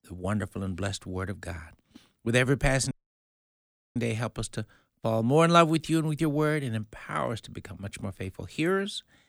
the wonderful and blessed word of God. With every passing day, help us to fall more in love with you and with your word and empower us to become much more faithful hearers